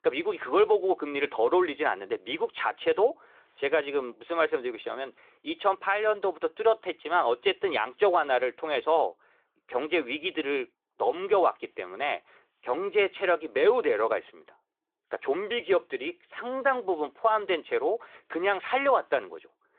미국이 그걸 보고 금리를 덜 올리지는 않는데 미국 자체도 제가 지금 무슨 말씀드리고 싶냐면 2008년도부터 뚜렷했지만 어쨌든 양적완화를 통해서 경제 위기들을 넘겨왔기 때문에 경제 체력이 매우 내려가 있습니다. 그러니까 좀비 기업들이 상당 부분 포함된 채로 그냥 살려왔다는 거죠.